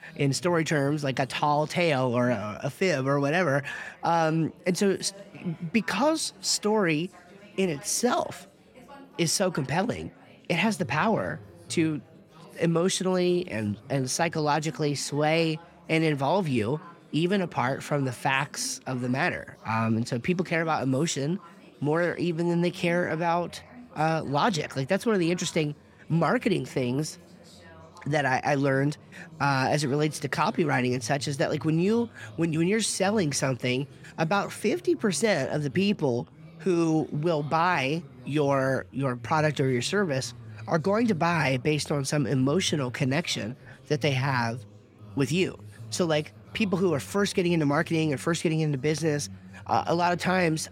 in story terms like a tall tale or a, a fib or whatever. Um, and so, because story in itself is so compelling, it has the power to emotionally and and psychologically sway. And involve you, even apart from the facts of the matter. Um, and so, people care about emotion more even than they care about uh, logic. Like that's one of the interesting marketing things that I, I learned uh, as it relates to copywriting and such. Is that like when you when, you, when you're selling something, about fifty percent of the people who will buy your your product or your service are going to buy based on some emotional connection that they have with you. So, like people who are first getting into marketing or first getting into business, uh, a lot of times